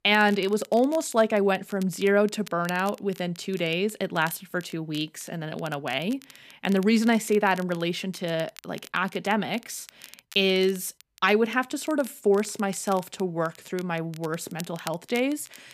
And it was almost like I went from zero to burnout within 2 days. It lasted for 2 weeks and then it went away. And the reason I say that in relation to like academics is I would have to sort of force myself to work through my worst mental health days